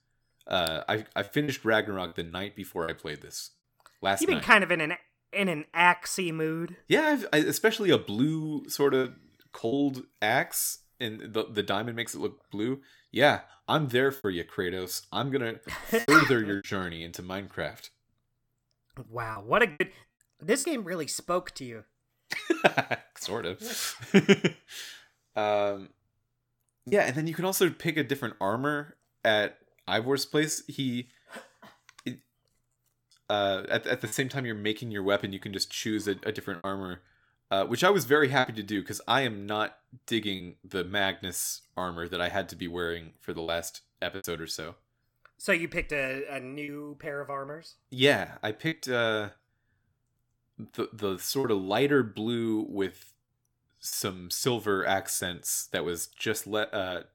I I finished Ragnarok the night before I played this last. You've been night. kind of in an in an axe-y mood. Yeah, especially a blue sort of cold axe, and the the diamond makes it look blue. Yeah, I am there for you, Kratos. I am gonna further your journey into Minecraft. Wow, what a good this game really spoke to you. sort of um yeah and then you can also pick a different armor at ivor's place he it, uh at, at the same time you're making your weapon you can just choose a, a different armor uh, which i was very happy to do because i am not digging the magnus armor that i had to be wearing for the last episode or so so you picked a, a new pair of armors yeah i picked uh the, the sort of lighter blue with some silver accents that was just let uh